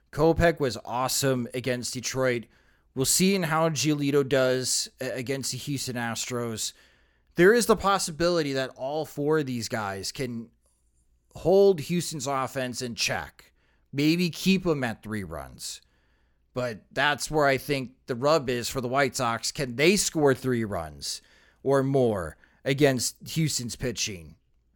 kopeck was awesome against detroit we'll see in how Giolito does against the houston astros there is the possibility that all four of these guys can hold houston's offense in check maybe keep them at three runs but that's where I think the rub is for the White Sox. Can they score three runs or more against Houston's pitching?